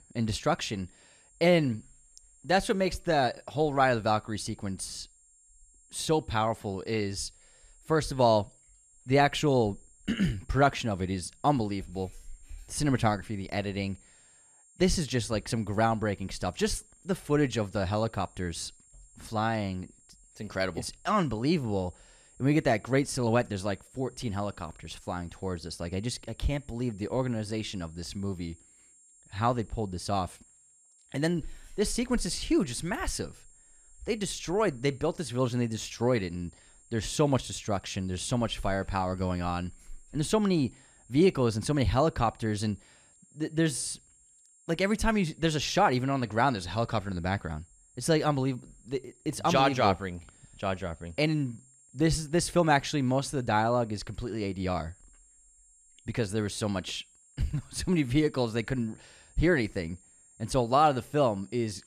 and destruction and that's what makes the whole ride of the valkyrie sequence so powerful is first of all the actual production of it is unbelievable the cinematography the editing this is just like some groundbreaking stuff just the footage of the helicopters flying it's incredible it's unbelievable and we get that great silhouette there's like 14 helicopters flying towards us like i just i can't believe the organization of this movie how they pulled this off and then this sequence is huge it's massive they destroyed they built this village and they destroyed it and there's so much destruction there's so much firepower going on and there's so many vehicles and so many helicopters and th- there's like every time you there's a shot even on the ground there's a helicopter in the background it's like unbelievable it's jaw dropping jaw dropping and this, this film actually most of the dialogue is completely ADR because there was so much so many vehicles they couldn't hear anything and so a lot of the film is